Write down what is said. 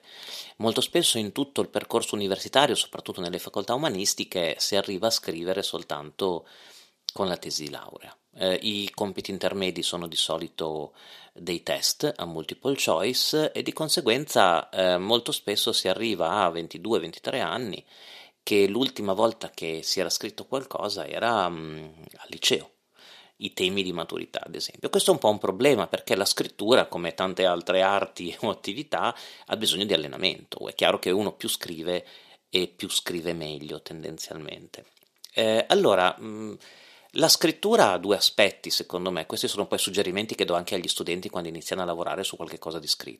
molto spesso in tutto il percorso universitario soprattutto nelle facoltà umanistiche si arriva a scrivere soltanto con la tesi di laurea eh, i compiti intermedi sono di solito dei test a multiple choice e di conseguenza eh, molto spesso si arriva a 22 23 anni che l'ultima volta che si era scritto qualcosa era mh, al liceo. I temi di maturità, ad esempio. Questo è un po' un problema, perché la scrittura, come tante altre arti o attività, ha bisogno di allenamento. È chiaro che uno, più scrive, e più scrive meglio tendenzialmente. Eh, allora. Mh, la scrittura ha due aspetti, secondo me, questi sono poi suggerimenti che do anche agli studenti quando iniziano a lavorare su qualcosa di